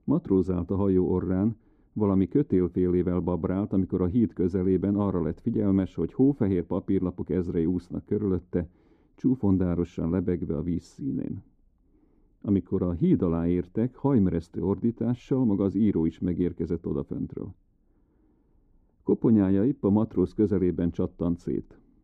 Matrózált a hajó orrán, valami kötélfélével babrált, amikor a híd közelében arra lett figyelmes, hogy hófehér papírlapok ezrei úsznak körülötte, csúfondárosan lebegve a víz színén. Amikor a híd alá értek, hajmeresztő ordítással maga az író is megérkezett odaföntről. Koponyája épp a matróz közelében csattant szét